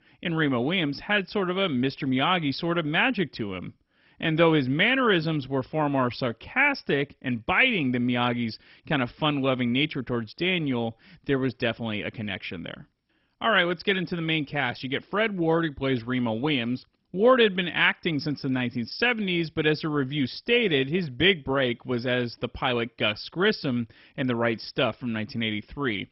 in Remo Williams had sort of a Mr. Miyagi sort of magic to him and though his mannerisms were far more sarcastic and biting than miyagi's kind of fun-loving nature towards daniel there was definitely a connection there alright let's get into the main cast you get fred ward who plays remo williams ward had been acting since the 1970s but as a review stated his big break was as the pilot gus grissom in the right stuff from